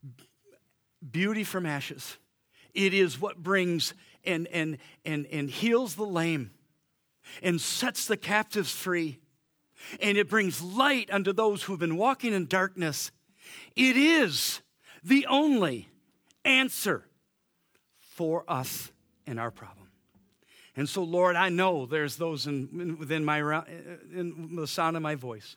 Beauty from ashes. It is what brings and, and, and, and heals the lame and sets the captives free. And it brings light unto those who've been walking in darkness. It is the only answer for us and our problem. And so, Lord, I know there's those in, within my, in the sound of my voice